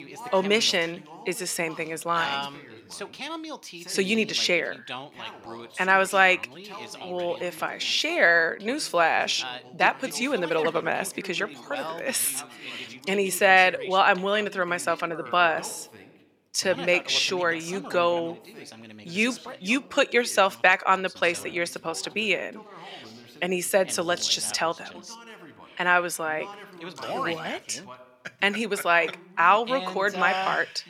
omission is the same thing as lying." So you need to share and i was like well if i share newsflash that puts you in the middle of a mess because you're part of this and he said well i'm willing to throw myself under the bus to make sure you go you you put yourself back on the place that you're supposed to be in and he said so let's just tell them and i was like what and he was like i'll record my part